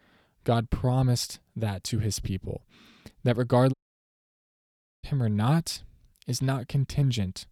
God promised that to his people, that regardless accept him or not, is not contingent